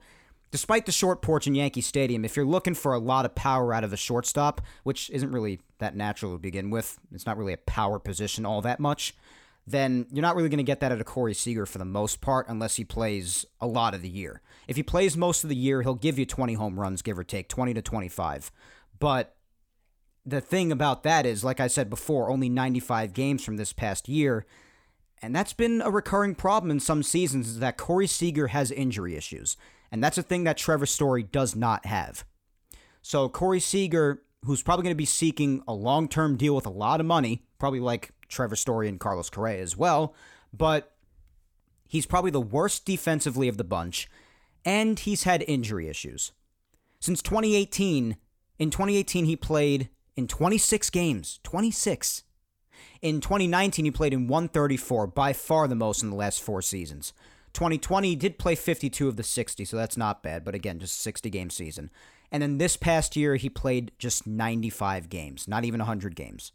despite the short porch in yankee stadium if you're looking for a lot of power out of the shortstop which isn't really that natural to begin with it's not really a power position all that much then you're not really going to get that out of corey seager for the most part unless he plays a lot of the year if he plays most of the year, he'll give you 20 home runs, give or take, 20 to 25. But the thing about that is, like I said before, only 95 games from this past year. And that's been a recurring problem in some seasons is that Corey Seager has injury issues. And that's a thing that Trevor Story does not have. So Corey Seager, who's probably going to be seeking a long term deal with a lot of money, probably like Trevor Story and Carlos Correa as well, but he's probably the worst defensively of the bunch. And he's had injury issues. Since 2018, in 2018 he played in 26 games, 26. In 2019 he played in 134, by far the most in the last four seasons. 2020 he did play 52 of the 60, so that's not bad. But again, just a 60-game season. And then this past year he played just 95 games, not even 100 games.